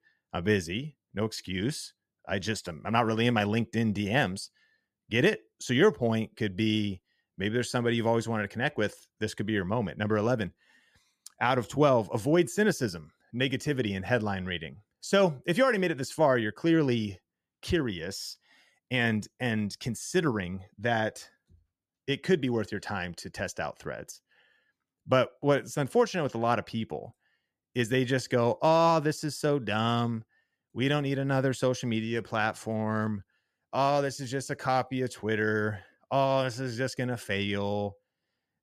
I'm busy. No excuse. I just am, I'm not really in my LinkedIn DMs. Get it? So your point could be maybe there's somebody you've always wanted to connect with. This could be your moment. Number 11 out of 12, avoid cynicism, negativity and headline reading. So, if you already made it this far, you're clearly curious and and considering that it could be worth your time to test out Threads. But what's unfortunate with a lot of people is they just go, "Oh, this is so dumb. We don't need another social media platform. Oh, this is just a copy of Twitter. Oh, this is just going to fail.